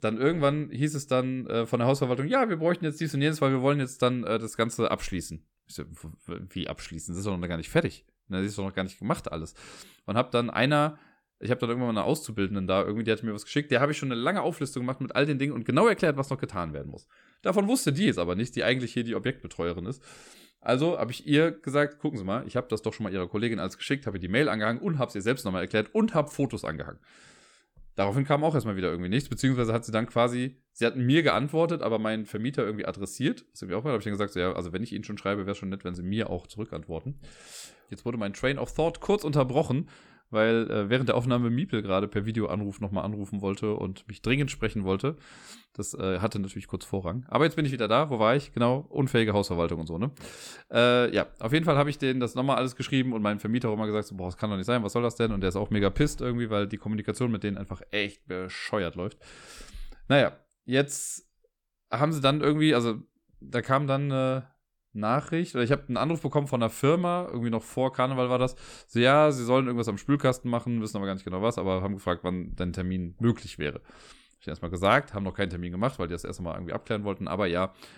dann irgendwann hieß es dann von der Hausverwaltung, ja, wir bräuchten jetzt dies und jenes, weil wir wollen jetzt dann das Ganze abschließen. Wie abschließen? das ist doch noch gar nicht fertig. Sie ist doch noch gar nicht gemacht, alles. Und hab dann einer, ich habe dann irgendwann mal eine Auszubildenden da, irgendwie, die hat mir was geschickt, der habe ich schon eine lange Auflistung gemacht mit all den Dingen und genau erklärt, was noch getan werden muss. Davon wusste die jetzt aber nicht, die eigentlich hier die Objektbetreuerin ist. Also habe ich ihr gesagt, gucken Sie mal, ich habe das doch schon mal ihrer Kollegin alles geschickt, habe ihr die Mail angehangen und habe ihr selbst nochmal erklärt und habe Fotos angehangen. Daraufhin kam auch erstmal wieder irgendwie nichts, beziehungsweise hat sie dann quasi, sie hatten mir geantwortet, aber mein Vermieter irgendwie adressiert. Das ist mir auch mal, habe ich dann gesagt, so, ja, also wenn ich Ihnen schon schreibe, wäre schon nett, wenn Sie mir auch zurückantworten. Jetzt wurde mein Train of Thought kurz unterbrochen. Weil äh, während der Aufnahme Miepel gerade per Videoanruf nochmal anrufen wollte und mich dringend sprechen wollte. Das äh, hatte natürlich kurz Vorrang. Aber jetzt bin ich wieder da, wo war ich? Genau, unfähige Hausverwaltung und so, ne? Äh, ja, auf jeden Fall habe ich denen das nochmal alles geschrieben und meinem Vermieter auch immer gesagt, so, boah, das kann doch nicht sein, was soll das denn? Und der ist auch mega pisst irgendwie, weil die Kommunikation mit denen einfach echt bescheuert läuft. Naja, jetzt haben sie dann irgendwie, also da kam dann... Äh, Nachricht oder ich habe einen Anruf bekommen von einer Firma irgendwie noch vor Karneval war das. So ja, sie sollen irgendwas am Spülkasten machen, wissen aber gar nicht genau was, aber haben gefragt, wann denn Termin möglich wäre. Hab ich habe erstmal gesagt, haben noch keinen Termin gemacht, weil die das erstmal irgendwie abklären wollten, aber ja,